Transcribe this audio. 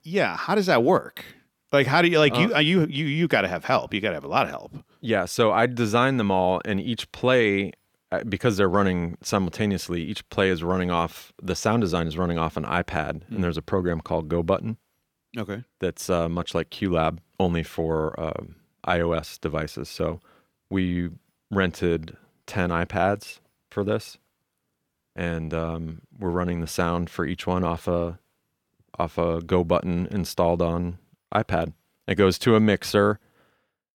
yeah how does that work like how do you like uh, you, you you gotta have help you gotta have a lot of help yeah so i designed them all and each play because they're running simultaneously each play is running off the sound design is running off an ipad mm-hmm. and there's a program called go button okay that's uh, much like qlab only for uh, ios devices so we rented 10 ipads for this and um, we're running the sound for each one off a, off a Go button installed on iPad. It goes to a mixer,